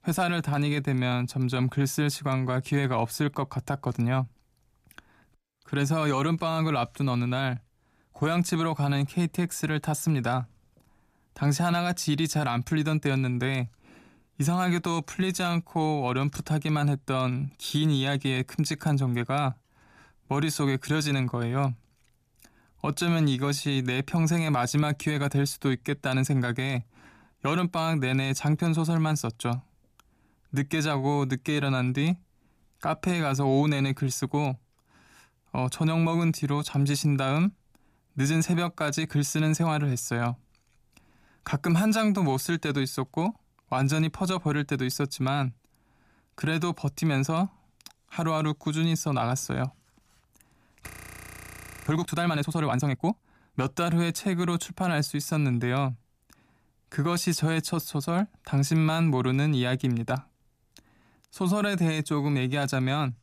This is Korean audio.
회사를 다니게 되면 점점 글쓸 시간과 기회가 없을 것 같았거든요. 그래서 여름방학을 앞둔 어느 날 고향집으로 가는 KTX를 탔습니다. 당시 하나같이 일이 잘안 풀리던 때였는데 이상하게도 풀리지 않고 어렴풋하기만 했던 긴 이야기의 큼직한 전개가 머릿속에 그려지는 거예요. 어쩌면 이것이 내 평생의 마지막 기회가 될 수도 있겠다는 생각에 여름방학 내내 장편소설만 썼죠. 늦게 자고 늦게 일어난 뒤 카페에 가서 오후 내내 글쓰고 어, 저녁 먹은 뒤로 잠지신 다음 늦은 새벽까지 글 쓰는 생활을 했어요. 가끔 한 장도 못쓸 때도 있었고 완전히 퍼져 버릴 때도 있었지만 그래도 버티면서 하루하루 꾸준히 써 나갔어요. 결국 두달 만에 소설을 완성했고 몇달 후에 책으로 출판할 수 있었는데요. 그것이 저의 첫 소설 '당신만 모르는 이야기'입니다. 소설에 대해 조금 얘기하자면.